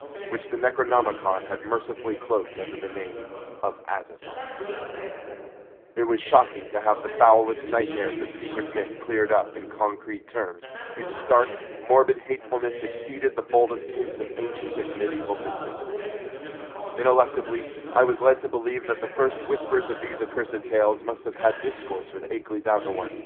which the Necronomicon had mercifully cloaked under the name of Azathoth. It was shocking to have the foulest nightmares of secret myth cleared up in concrete terms whose stark, morbid hatefulness exceeded the boldest hints of ancient and medieval mystics. Ineluctably, I was led to believe that the first whispers of these accursed tales must have had discourse with Akeley's outer ones